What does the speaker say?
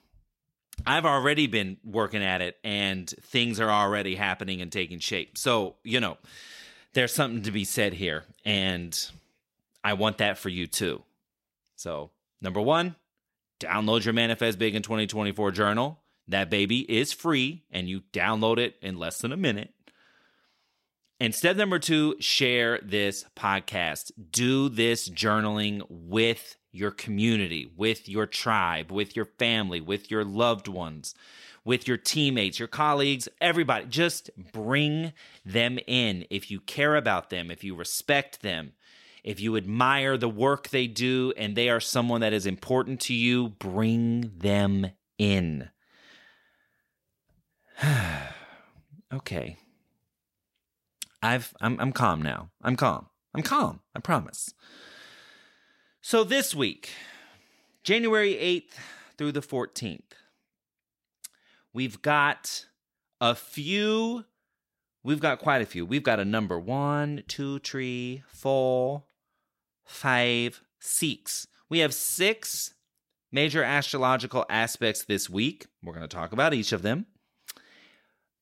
I've already been working at it, and things are already happening and taking shape. So, you know, there's something to be said here, and I want that for you too. So, number one, download your Manifest Big in 2024 journal. That baby is free, and you download it in less than a minute. And step number two, share this podcast. Do this journaling with your community with your tribe with your family with your loved ones with your teammates your colleagues everybody just bring them in if you care about them if you respect them if you admire the work they do and they are someone that is important to you bring them in okay i've I'm, I'm calm now i'm calm i'm calm i promise so, this week, January 8th through the 14th, we've got a few, we've got quite a few. We've got a number one, two, three, four, five, six. We have six major astrological aspects this week. We're going to talk about each of them.